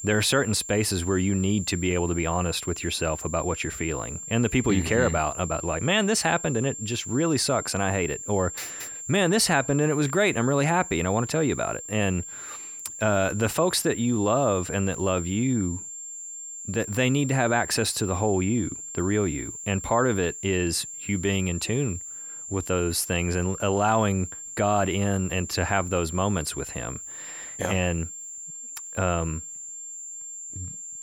there are certain spaces where you need to be able to be honest with yourself about what you're feeling and the people mm-hmm. you care about about like man this happened and it just really sucks and I hate it or man this happened and it was great and I'm really happy and I want to tell you about it and uh, the folks that you love and that love you that they need to have access to the whole you the real you and part of it is you being in tune with those things and allowing god in and to have those moments with him yeah. and um,